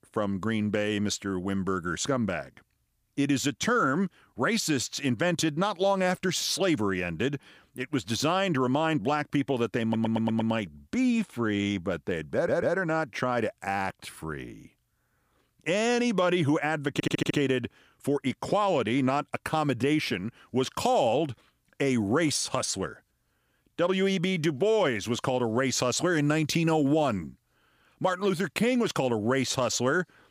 from green bay mister wimberger scumbag it is a term racists invented not long after slavery ended it was designed to remind black people that they might be free but they'd better not try to act free anybody who advocated. For equality, not accommodation, was called a race hustler. W.E.B. Du Bois was called a race hustler in 1901. Martin Luther King was called a race hustler